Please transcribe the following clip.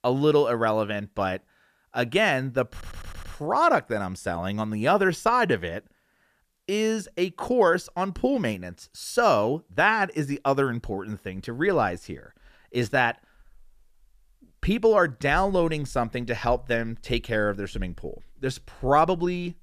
a little irrelevant, but again, the product that I'm selling on the other side of it is a course on pool maintenance. So, that is the other important thing to realize here is that people are downloading something to help them take care of their swimming pool there's probably